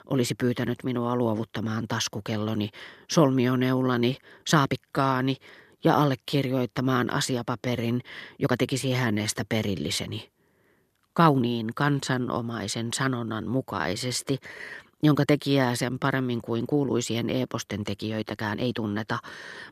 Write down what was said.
olisi pyytänyt minua luovuttamaan taskukelloni, solmioneulani, saapikkaani, ja allekirjoittamaan asiapaperin, joka tekisi hänestä perilliseni. Kauniin kansanomaisen sanonnan mukaisesti, jonka tekijää sen paremmin kuin kuuluisien e tekijöitäkään ei tunneta,